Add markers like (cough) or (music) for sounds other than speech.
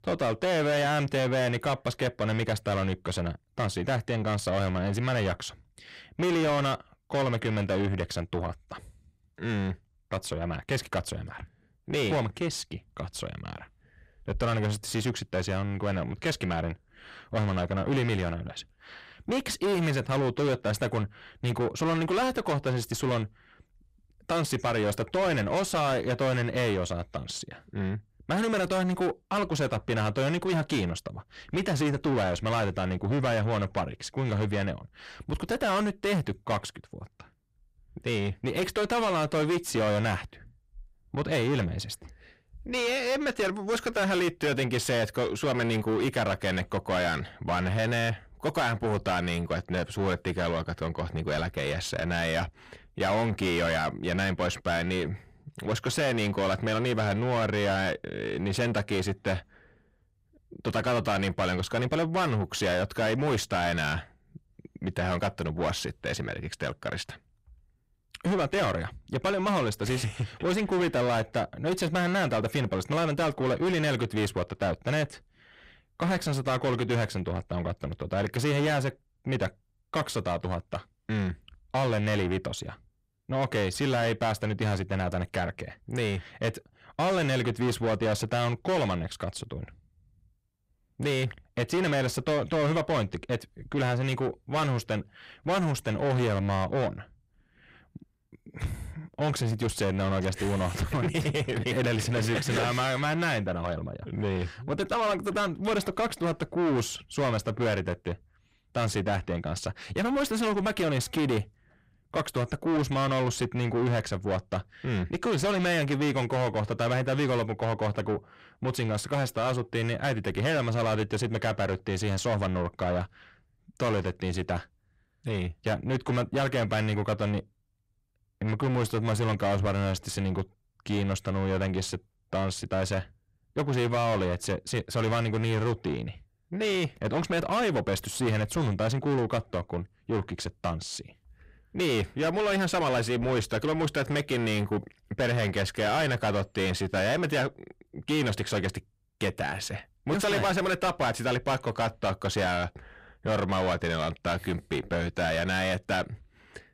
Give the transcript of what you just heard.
Total TV ja MTV, niin kappas Kepponen, mikäs täällä on ykkösenä? Tanssi tähtien kanssa ohjelman ensimmäinen jakso. Miljoona 39 000. Mm. Katsojamäärä, keskikatsojamäärä. Niin. Huoma keskikatsojamäärä. Ja todennäköisesti siis yksittäisiä on, ennen, mutta keskimäärin ohjelman aikana yli miljoona yleisöä. Miksi ihmiset haluaa tuijottaa sitä, kun niinku, sulla on niinku lähtökohtaisesti tanssiparjoista toinen osaa ja toinen ei osaa tanssia? Mm. Mä ymmärrän, että niinku alkusetappinahan toi on niinku ihan kiinnostava. Mitä siitä tulee, jos me laitetaan niinku hyvä ja huono pariksi? Kuinka hyviä ne on? Mutta kun tätä on nyt tehty 20 vuotta, niin. niin eikö toi tavallaan toi vitsi ole jo nähty? Mutta ei ilmeisesti. Niin, en mä tiedä. Voisiko tähän liittyä jotenkin se, että Suomen niinku ikärakenne koko ajan vanhenee – koko ajan puhutaan, niin kuin, että ne suuret ikäluokat on kohta niin eläkeijässä ja näin, ja, ja, onkin jo ja, ja näin poispäin, niin, voisiko se niin kuin olla, että meillä on niin vähän nuoria, niin sen takia sitten tota katsotaan niin paljon, koska on niin paljon vanhuksia, jotka ei muista enää, mitä he on kattanut vuosi sitten esimerkiksi telkkarista. Hyvä teoria. Ja paljon mahdollista. Siis, voisin kuvitella, että no itse asiassa mähän näen täältä Finpallista. Mä laitan täältä kuule yli 45 vuotta täyttäneet. 839 000 on katsottu tuota. Eli siihen jää se, mitä, 200 000 4 mm. alle nelivitosia. No okei, okay, sillä ei päästä nyt ihan sitten enää tänne kärkeen. Niin. Et alle 45-vuotiaissa tämä on kolmanneksi katsotuin. Niin. Et siinä mielessä tuo on hyvä pointti, että kyllähän se niinku vanhusten ohjelmaa on. <tos-> onko se sitten just se, että ne on oikeasti unohtanut (coughs) niin, edellisenä syksynä. Mä, mä näin tänä ohjelman. Jo. Niin. Mutta tavallaan tota, vuodesta 2006 Suomesta pyöritetty tanssi tähtien kanssa. Ja mä muistan silloin, kun mäkin olin skidi, 2006 mä oon ollut sitten niinku yhdeksän vuotta. Mm. Niin kyllä se oli meidänkin viikon kohokohta, tai vähintään viikonlopun kohokohta, kun Mutsin kanssa kahdesta asuttiin, niin äiti teki helmasalaatit, ja sitten me käpäryttiin siihen sohvan nurkkaan ja tolitettiin sitä. Niin. Ja nyt kun mä jälkeenpäin niin kun katon, niin en mä kyllä muista, että mä oon silloin kausivarinaisesti se niin kiinnostanut jotenkin se tanssi tai se... Joku siinä vaan oli, että se, se oli vaan niin niin rutiini. Niin. Että onko meidät aivopesty siihen, että sunnuntaisin kuuluu katsoa kun julkikset tanssii? Niin, ja mulla on ihan samanlaisia muistoja. Kyllä mä muistan, että mekin niin kuin perheen kesken aina katsottiin sitä ja en mä tiedä, kiinnostiko se oikeasti ketään se. Mutta se oli näin. vaan semmoinen tapa, että sitä oli pakko katsoa, kun siellä Jorma Vuotinen antaa kymppiä pöytää ja näin, että